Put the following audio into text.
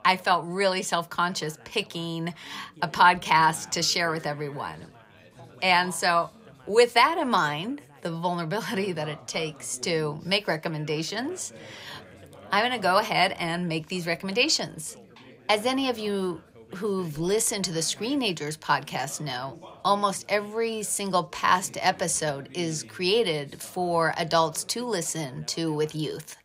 i felt really self-conscious picking a podcast to share with everyone and so with that in mind the vulnerability that it takes to make recommendations i'm going to go ahead and make these recommendations as any of you who've listened to the screenagers podcast know Almost every single past episode is created for adults to listen to with youth.